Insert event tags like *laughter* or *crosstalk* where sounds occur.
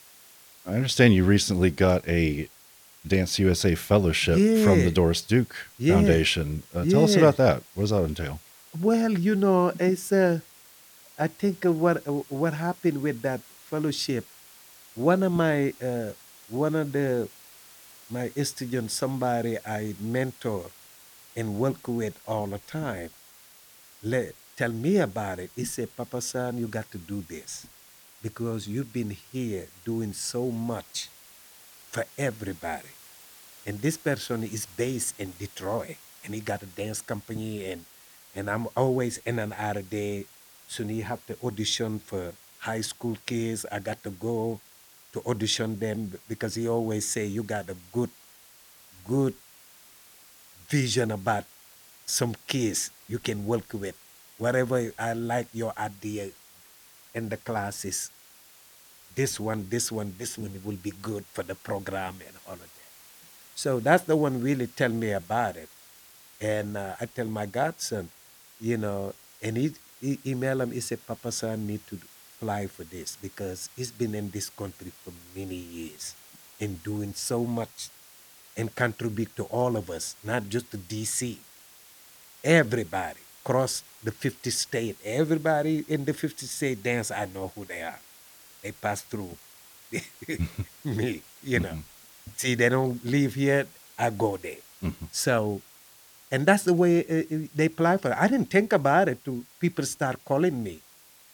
I understand you recently got a Dance USA Fellowship yeah. from the Doris Duke yeah. Foundation. Uh, tell yeah. us about that. What does that entail? Well, you know, it's, uh, I think what what happened with that fellowship, one of my uh, one of the, my students, somebody I mentor and work with all the time. Let tell me about it. He said, Papa, son, you got to do this because you've been here doing so much. For everybody, and this person is based in Detroit, and he got a dance company, and, and I'm always in and out of day. So he have to audition for high school kids. I got to go to audition them because he always say you got a good, good vision about some kids you can work with. Whatever I like your idea in the classes. This one this one, this one will be good for the program and all of that. So that's the one really tell me about it and uh, I tell my godson, you know and he, he email him he said Papa son need to apply for this because he's been in this country for many years and doing so much and contribute to all of us, not just the DC, everybody across the 50 states. everybody in the 50 state dance I know who they are. They pass through *laughs* me, you know. Mm-hmm. See, they don't leave yet. I go there. Mm-hmm. So, and that's the way uh, they apply for it. I didn't think about it To people start calling me.